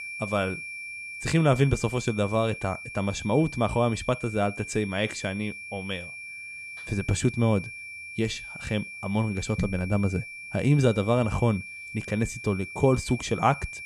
אבל צריכים להבין בסופו של דבר את, ה- את המשמעות מאחורי המשפט הזה, אל תצא עם האקס שאני אומר. וזה פשוט מאוד, יש לכם המון רגשות לבן אדם הזה. האם זה הדבר הנכון, להיכנס איתו לכל סוג של אקט?